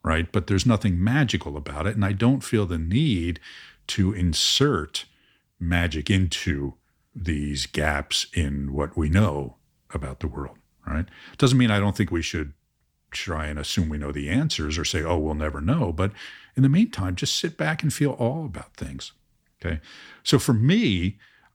right? But there's nothing magical about it, and I don't feel the need. To insert magic into these gaps in what we know about the world, right? It doesn't mean I don't think we should try and assume we know the answers or say, oh, we'll never know. But in the meantime, just sit back and feel all about things. Okay. So for me,